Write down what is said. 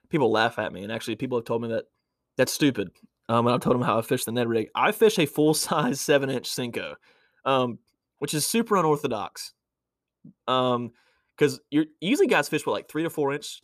people laugh at me. And actually, people have told me that that's stupid. Um, and I've told them how I fish the Ned Rig. I fish a full-size 7-inch Senko, um, which is super unorthodox. Because um, you you're usually guys fish with, like, 3- to 4-inch.